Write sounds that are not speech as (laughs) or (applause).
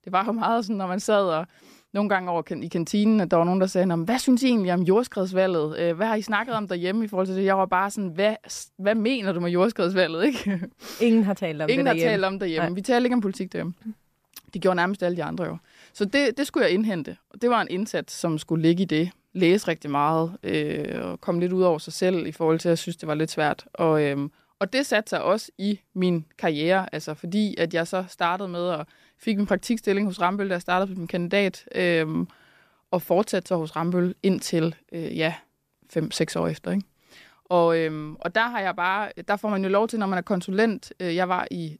det var jo meget sådan, når man sad og nogle gange over i kantinen, der var nogen, der sagde, hvad synes I egentlig om jordskredsvalget? Øh, hvad har I snakket om derhjemme i forhold til det? Jeg var bare sådan, Hva, hvad mener du med jordskredsvalget? (laughs) Ingen har talt om Ingen det derhjemme. Har talt om derhjemme. Nej. Vi taler ikke om politik derhjemme. Det gjorde nærmest alle de andre jo. så det, det skulle jeg indhente, og det var en indsats, som skulle ligge i det, læse rigtig meget øh, og komme lidt ud over sig selv i forhold til at jeg synes det var lidt svært. Og, øh, og det satte sig også i min karriere, altså fordi at jeg så startede med at fik en praktikstilling hos Rambøll, der startede på min kandidat øh, og fortsatte så hos Rambøll indtil øh, ja fem seks år efter. Ikke? Og, øh, og der har jeg bare, der får man jo lov til, når man er konsulent. Øh, jeg var i